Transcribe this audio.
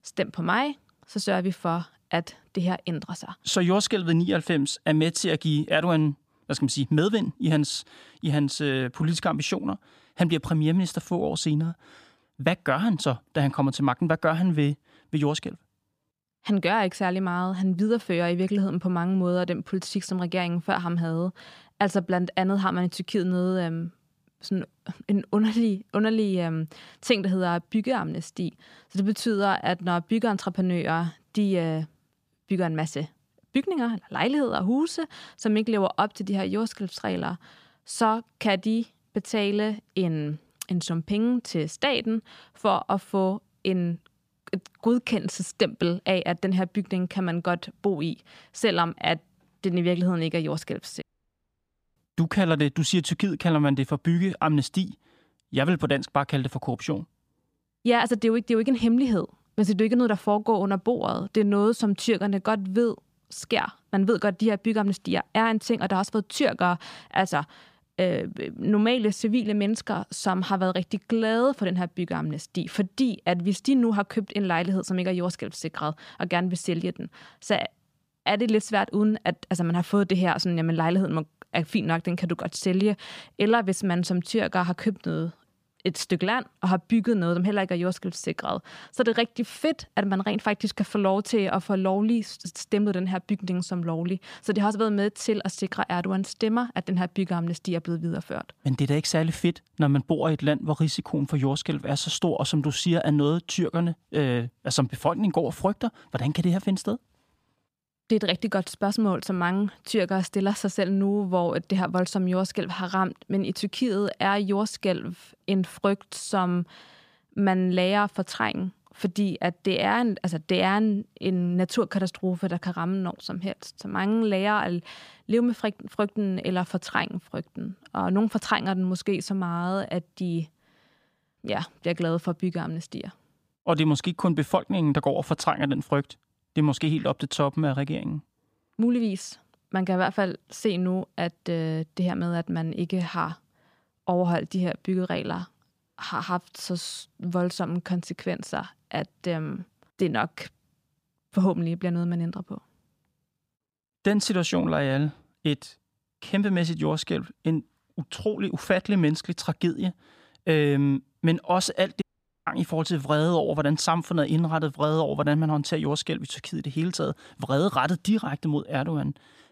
stem på mig, så sørger vi for, at det her ændrer sig. Så jordskælvet 99 er med til at give Erdogan, hvad skal man sige, medvind i hans i hans øh, politiske ambitioner. Han bliver premierminister få år senere. Hvad gør han så, da han kommer til magten? Hvad gør han ved ved jordskælvet? Han gør ikke særlig meget. Han viderefører i virkeligheden på mange måder den politik, som regeringen før ham havde. Altså blandt andet har man i Tyrkiet noget, øh, sådan en underlig underlig øh, ting, der hedder byggeamnesti. Så det betyder at når byggeentreprenører, de øh, bygger en masse bygninger, eller lejligheder og huse, som ikke lever op til de her jordskælvsregler, så kan de betale en, en sum penge til staten for at få en et godkendelsestempel af, at den her bygning kan man godt bo i, selvom at den i virkeligheden ikke er sikret Du kalder det, du siger, at Tyrkiet kalder man det for bygge amnesti. Jeg vil på dansk bare kalde det for korruption. Ja, altså det er jo ikke, det er jo ikke en hemmelighed. Men det er jo ikke noget, der foregår under bordet. Det er noget, som tyrkerne godt ved sker. Man ved godt, at de her byggeamnestier er en ting, og der har også været tyrkere, altså øh, normale, civile mennesker, som har været rigtig glade for den her byggeamnesti, fordi at hvis de nu har købt en lejlighed, som ikke er sikret, og gerne vil sælge den, så er det lidt svært uden, at altså, man har fået det her, sådan, at lejligheden er fint nok, den kan du godt sælge. Eller hvis man som tyrker har købt noget, et stykke land og har bygget noget, som heller ikke er jordskælvssikret. Så det er rigtig fedt, at man rent faktisk kan få lov til at få lovligt stemt den her bygning som lovlig. Så det har også været med til at sikre, at stemmer, at den her byggeamnesti er blevet videreført. Men det er da ikke særlig fedt, når man bor i et land, hvor risikoen for jordskælv er så stor, og som du siger er noget, tyrkerne, øh, altså som går og frygter. Hvordan kan det her finde sted? Det er et rigtig godt spørgsmål, som mange tyrkere stiller sig selv nu, hvor det her voldsomme jordskælv har ramt. Men i Tyrkiet er jordskælv en frygt, som man lærer at fortrænge. Fordi at det er, en, altså det er en, en naturkatastrofe, der kan ramme nogen som helst. Så mange lærer at leve med frygten eller fortrænge frygten. Og nogle fortrænger den måske så meget, at de ja, bliver glade for at bygge amnestier. Og det er måske kun befolkningen, der går og fortrænger den frygt. Det er måske helt op til toppen af regeringen. Muligvis. Man kan i hvert fald se nu, at øh, det her med, at man ikke har overholdt de her byggeregler, har haft så voldsomme konsekvenser, at øh, det nok forhåbentlig bliver noget, man ændrer på. Den situation lagde et kæmpemæssigt jordskælv. En utrolig ufattelig menneskelig tragedie men også alt det gang i forhold til vrede over, hvordan samfundet er indrettet, vrede over, hvordan man håndterer jordskælv i Tyrkiet i det hele taget, vrede rettet direkte mod Erdogan.